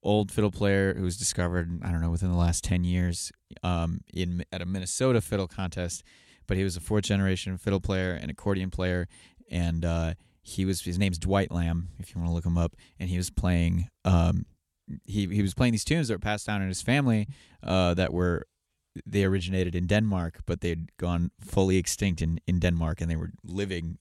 Old fiddle player who was discovered I don't know within the last ten years um, in at a Minnesota fiddle contest, but he was a fourth generation fiddle player and accordion player, and uh, he was his name's Dwight Lamb if you want to look him up and he was playing um, he he was playing these tunes that were passed down in his family uh, that were they originated in Denmark but they'd gone fully extinct in, in Denmark and they were living